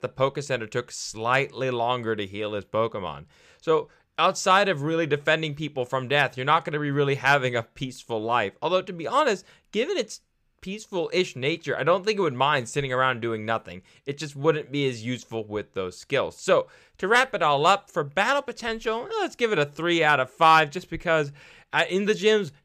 the Poke Center took slightly longer to heal his Pokemon. So, outside of really defending people from death, you're not going to be really having a peaceful life. Although, to be honest, given it's Peaceful ish nature, I don't think it would mind sitting around doing nothing. It just wouldn't be as useful with those skills. So, to wrap it all up, for battle potential, let's give it a 3 out of 5, just because in the gyms,